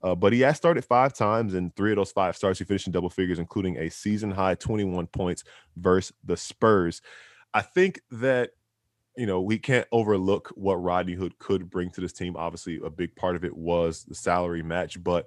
but he has started. Started five times and three of those five starts. He finished in double figures, including a season high 21 points versus the Spurs. I think that. You know, we can't overlook what Rodney Hood could bring to this team. Obviously, a big part of it was the salary match. But